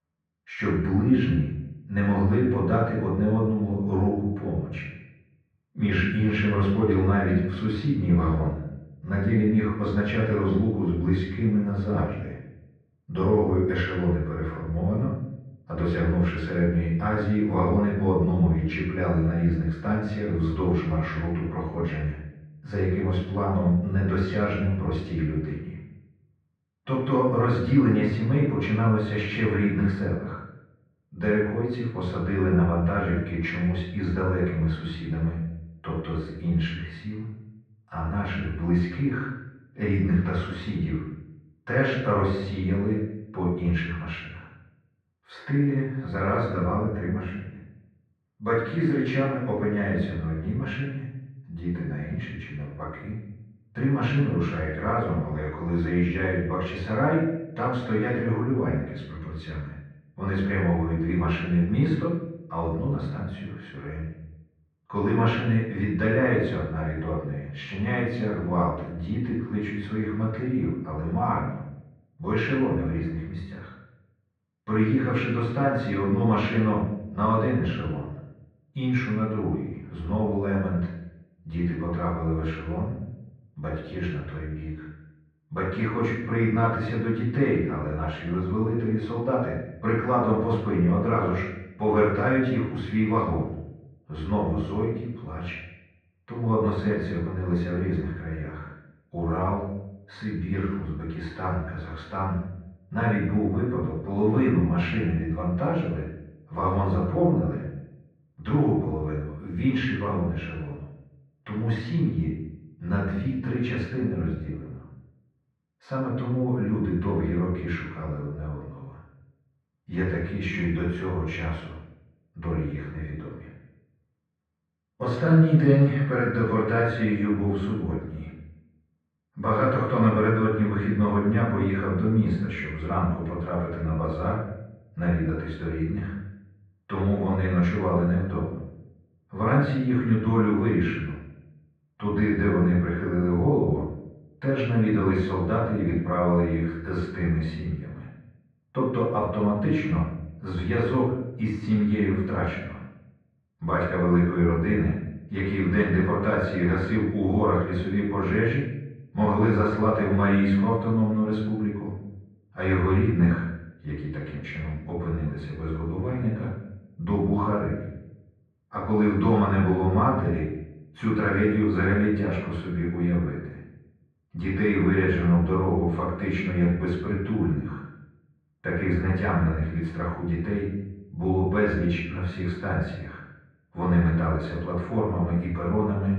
щоб ближні не могли подати одне одному руку помочі. Між іншим, розподіл навіть в сусідній вагон на ділі міг означати розлуку з близькими назавжди дорогою ешелони переформовано, а досягнувши середньої Азії, вагони по одному відчіпляли на різних станціях вздовж маршруту проходження за якимось планом недосяжним простій людині. Тобто розділення сімей починалося ще в рідних селах, Дерекойців посадили на вантажівки чомусь із далекими сусідами, тобто з інших сіл, а наших близьких, рідних та сусідів, теж розсіяли по інших машинах. В стилі зараз давали три машини. Батьки з речами опиняються на одній машині, діти на іншій чи навпаки. Три машини рушають разом, але коли заїжджають в Бахчисарай, там стоять регулювальники з пропорцями. Вони спрямовують дві машини в місто, а одну на станцію в сюрень. Коли машини віддаляються одна від одної, щиняється гвалт, діти кличуть своїх матерів, але марно, бо ешелони в різних місцях. Приїхавши до станції, одну машину на один ешелон, іншу на другий. знову лемент. Діти потрапили в ешелон. Батьки ж на той бік. Батьки хочуть приєднатися до дітей, але наші визволителі, солдати прикладом по спині одразу ж повертають їх у свій вагон. Знову зойкі, плач. Тому односельці опинилися в різних краях. Урал, Сибір, Узбекистан, Казахстан. Навіть був випадок: половину машини відвантажили, вагон заповнили, другу половину в інший вагон ешелону. Тому сім'ї. На дві-три частини розділено. Саме тому люди довгі роки шукали одне одного є такі, що й до цього часу долі їх невідомі. Останній день перед депортацією був суботній. Багато хто на бередотні вихідного дня поїхав до міста, щоб зранку потрапити на базар навідатись до рідних, тому вони ночували не вдома. Вранці їхню долю вирішено. Туди, де вони прихилили голову, теж навідались солдати і відправили їх з тими сім'ями. Тобто автоматично зв'язок із сім'єю втрачено батька великої родини, який в день депортації гасив у горах лісові пожежі, могли заслати в Марійську Автономну Республіку, а його рідних, які таким чином опинилися без годувальника, до Бухари. А коли вдома не було матері. Цю трагедію взагалі тяжко собі уявити. Дітей виряджено в дорогу фактично як безпритульних, таких знетямлених від страху дітей було безліч на всіх станціях, вони металися платформами і перонами,